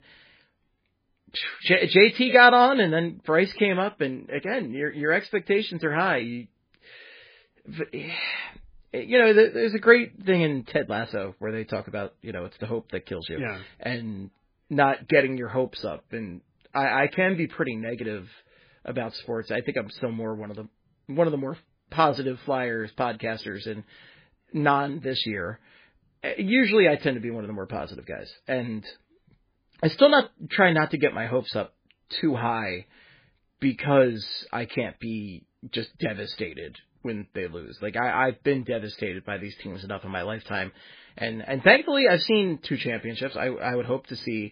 J- JT got on and then Bryce came up and again, your, your expectations are high. You, yeah. it, you know, the, there's a great thing in Ted Lasso where they talk about, you know, it's the hope that kills you yeah, and not getting your hopes up. And I, I can be pretty negative about sports. I think I'm still more, one of the, one of the more positive flyers, podcasters. And, non this year. Usually I tend to be one of the more positive guys. And I still not try not to get my hopes up too high because I can't be just devastated when they lose. Like I, I've been devastated by these teams enough in my lifetime. And and thankfully I've seen two championships. I, I would hope to see